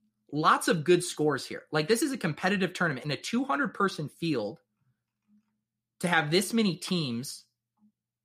lots of good scores here like this is a competitive tournament in a 200 person field to have this many teams